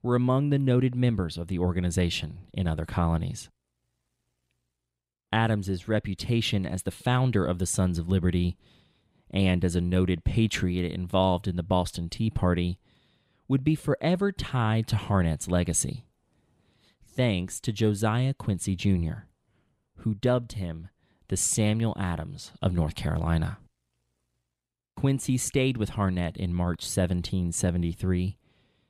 were among the noted members of the organization in other colonies adams's reputation as the founder of the sons of liberty and as a noted patriot involved in the boston tea party would be forever tied to harnett's legacy Thanks to Josiah Quincy, Jr., who dubbed him the Samuel Adams of North Carolina. Quincy stayed with Harnett in March 1773,